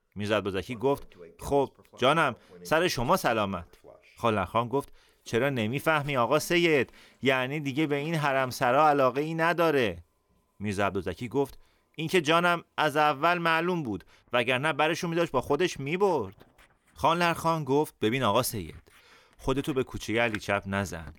میز گفت خب جانم سر شما سلامت خانلرخان گفت چرا نمیفهمی آقا سید یعنی دیگه به این حرم سرا علاقه ای نداره میز گفت اینکه جانم از اول معلوم بود وگرنه برشون می داشت با خودش می برد خان لرخان گفت ببین آقا سید خودتو به کوچه علی چپ نزن